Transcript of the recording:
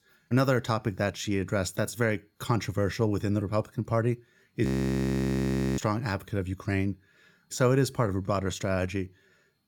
Another topic that she addressed that's very controversial within the Republican party is strong advocate of Ukraine. So it is part of her broader strategy